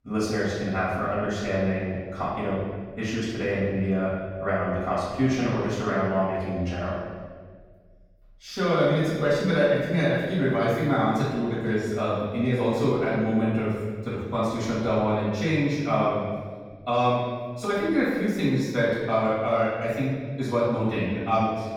listeners can have for understanding, co- you know, issues today in India around the constitution or just around lawmaking in general? Sure. I mean, it's a question that I, I think I have to keep revising my answer to because um, India is also at a moment of sort of constitutional turmoil and change. Um, um, so I think there are a few things that are, are I think is worth noting. Um,